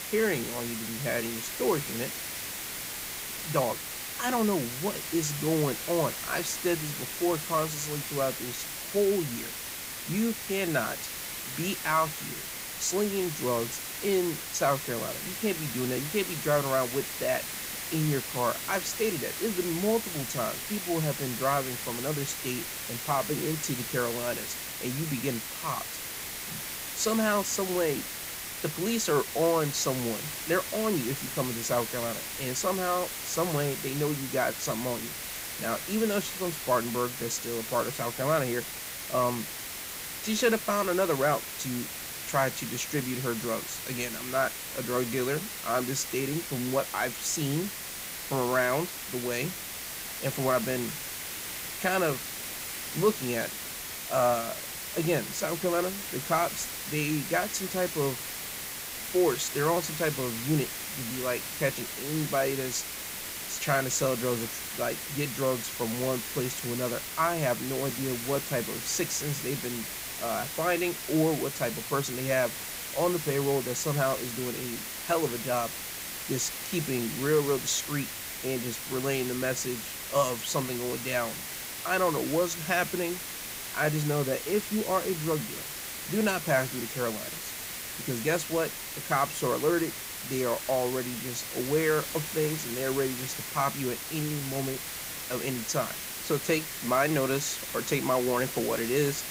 carrying on you than you had in your storage unit. Dog, I don't know what is going on. I've said this before constantly throughout this whole year. You cannot be out here. Slinging drugs in South Carolina. You can't be doing that. You can't be driving around with that in your car. I've stated that. There's been multiple times. People have been driving from another state and popping into the Carolinas and you begin popped. Somehow, some way the police are on someone. They're on you if you come into South Carolina. And somehow, some way they know you got something on you. Now, even though she's from Spartanburg, that's still a part of South Carolina here, um, she should have found another route to try to distribute her drugs again i'm not a drug dealer i'm just stating from what i've seen from around the way and from what i've been kind of looking at uh, again south carolina the cops they got some type of force they're on some type of unit to be like catching anybody that's trying to sell drugs or like get drugs from one place to another i have no idea what type of sixes they've been uh finding or what type of person they have on the payroll that somehow is doing a hell of a job just keeping real real discreet and just relaying the message of something going down. I don't know what's happening. I just know that if you are a drug dealer, do not pass through the Carolinas because guess what, the cops are alerted. They are already just aware of things and they're ready just to pop you at any moment of any time. So take my notice or take my warning for what it is.